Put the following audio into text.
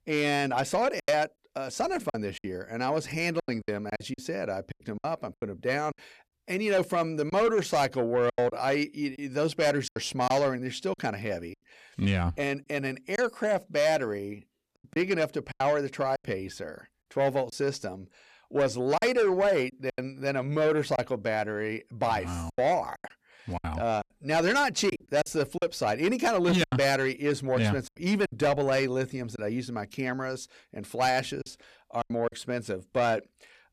And I saw it at uh, Sun Fund this year and I was handling them as you said, I picked them up, I put them down. And you know, from the motorcycle world, I you, those batteries are smaller and they're still kind of heavy. Yeah. And and an aircraft battery big enough to power the tripacer, 12 volt system. Was lighter weight than, than a motorcycle battery by wow. far. Wow. Uh, now they're not cheap. That's the flip side. Any kind of lithium yeah. battery is more yeah. expensive. Even AA lithiums that I use in my cameras and flashes are more expensive. But